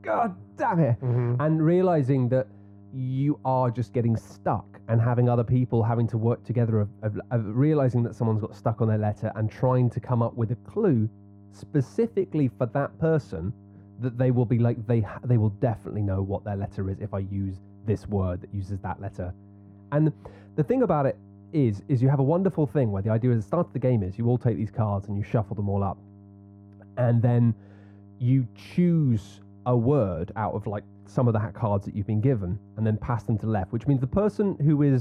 God damn it! Mm-hmm. And realizing that you are just getting stuck, and having other people having to work together, of, of, of realizing that someone's got stuck on their letter, and trying to come up with a clue specifically for that person, that they will be like, they they will definitely know what their letter is if I use this word that uses that letter. And the, the thing about it is, is you have a wonderful thing where the idea at the start of the game is you all take these cards and you shuffle them all up. And then you choose a word out of like some of the cards that you've been given, and then pass them to the left. Which means the person who is